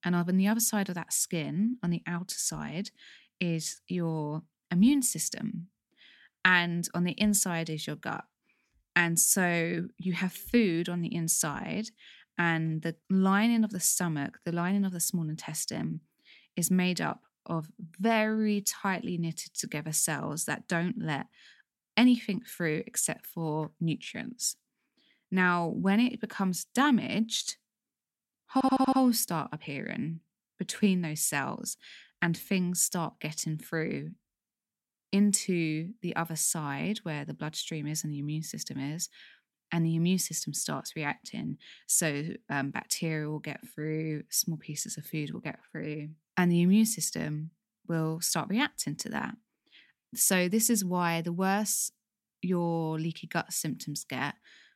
And on the other side of that skin, on the outer side, is your immune system. And on the inside is your gut. And so you have food on the inside, and the lining of the stomach, the lining of the small intestine, is made up of very tightly knitted together cells that don't let anything through except for nutrients. Now, when it becomes damaged, holes start appearing between those cells, and things start getting through. Into the other side where the bloodstream is and the immune system is, and the immune system starts reacting. So, um, bacteria will get through, small pieces of food will get through, and the immune system will start reacting to that. So, this is why the worse your leaky gut symptoms get,